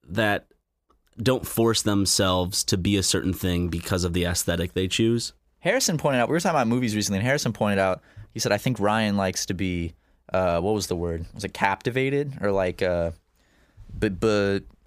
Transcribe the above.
that. Don't force themselves to be a certain thing because of the aesthetic they choose. Harrison pointed out we were talking about movies recently, and Harrison pointed out he said I think Ryan likes to be, uh, what was the word? Was it captivated or like, uh, but but